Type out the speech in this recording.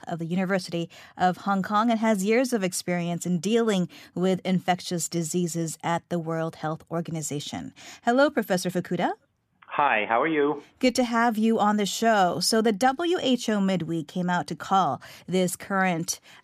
of the University of Hong Kong and has years of experience in dealing with infectious diseases at the World Health Organization. Hello. Professor Fukuda, Hi. How are you? Good to have you on the show. So the WHO midweek came out to call this current